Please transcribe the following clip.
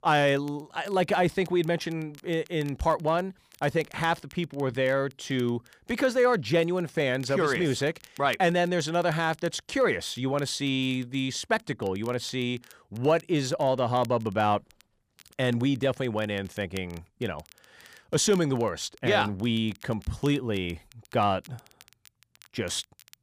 I, I like I think we had mentioned in, in part one. I think half the people were there to because they are genuine fans curious. of his music, right? And then there's another half that's curious. You want to see the spectacle. You want to see what is all the hubbub about? And we definitely went in thinking, you know, assuming the worst, and yeah. we completely got just.